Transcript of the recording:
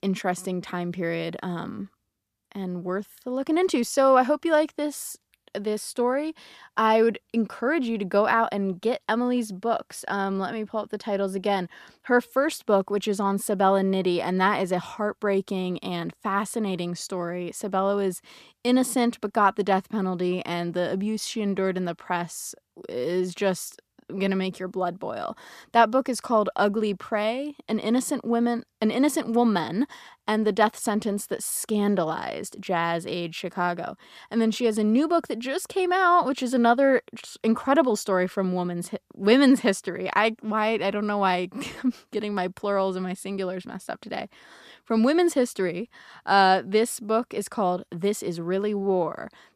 interesting time period um, and worth looking into so i hope you like this This story, I would encourage you to go out and get Emily's books. Um, Let me pull up the titles again. Her first book, which is on Sabella Nitty, and that is a heartbreaking and fascinating story. Sabella was innocent but got the death penalty, and the abuse she endured in the press is just. I'm gonna make your blood boil. That book is called *Ugly Prey*, an innocent woman, an innocent woman, and the death sentence that scandalized Jazz Age Chicago. And then she has a new book that just came out, which is another incredible story from women's women's history. I why I don't know why I'm getting my plurals and my singulars messed up today. From Women's History, uh, this book is called This Is Really War